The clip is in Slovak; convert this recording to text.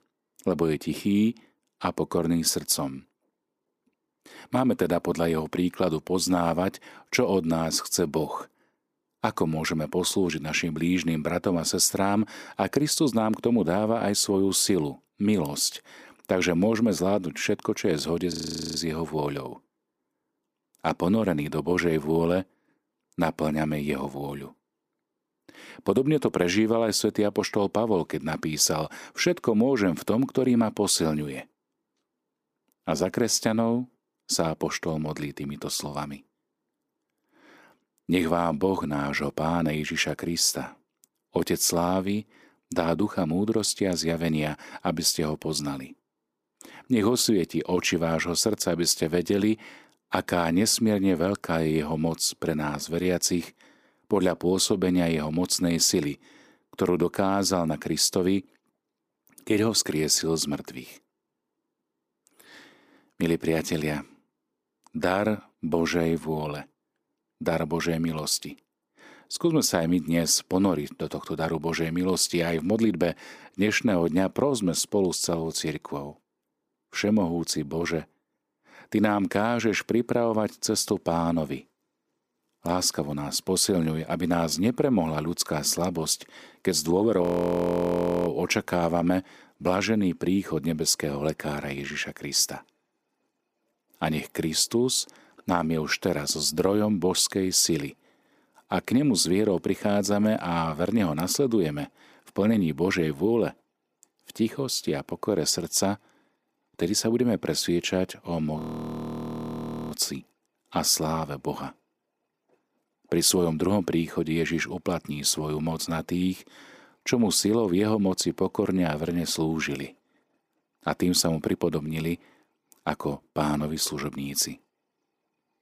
lebo je tichý a pokorný srdcom. Máme teda podľa jeho príkladu poznávať, čo od nás chce Boh. Ako môžeme poslúžiť našim blížným bratom a sestrám a Kristus nám k tomu dáva aj svoju silu, milosť. Takže môžeme zvládnuť všetko, čo je zhode s jeho vôľou. A ponorený do Božej vôle, naplňame jeho vôľu. Podobne to prežíval aj svätý Apoštol Pavol, keď napísal Všetko môžem v tom, ktorý ma posilňuje. A za kresťanov, sa Apoštol modlí týmito slovami. Nech vám Boh nášho pána Ježiša Krista, Otec Slávy, dá ducha múdrosti a zjavenia, aby ste ho poznali. Nech osvieti oči vášho srdca, aby ste vedeli, aká nesmierne veľká je jeho moc pre nás veriacich, podľa pôsobenia jeho mocnej sily, ktorú dokázal na Kristovi, keď ho vzkriesil z mŕtvych. Milí priatelia, dar Božej vôle, dar Božej milosti. Skúsme sa aj my dnes ponoriť do tohto daru Božej milosti aj v modlitbe dnešného dňa prosme spolu s celou církvou. Všemohúci Bože, Ty nám kážeš pripravovať cestu pánovi. Láskavo nás posilňuj, aby nás nepremohla ľudská slabosť, keď s dôverou očakávame blažený príchod nebeského lekára Ježiša Krista. A nech Kristus, nám je už teraz zdrojom božskej sily. A k nemu z vierou prichádzame a verne ho nasledujeme v plnení Božej vôle, v tichosti a pokore srdca, tedy sa budeme presviečať o moci a sláve Boha. Pri svojom druhom príchode Ježiš uplatní svoju moc na tých, čo mu silo v jeho moci pokorne a verne slúžili. A tým sa mu pripodobnili ako pánovi služobníci.